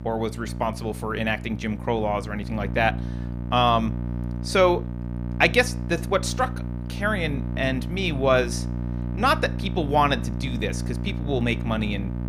or was responsible for enacting Jim Crow laws or anything like that. Um, so, I guess the, what struck Carrion and, and me was not that people wanted to do this because people will make money and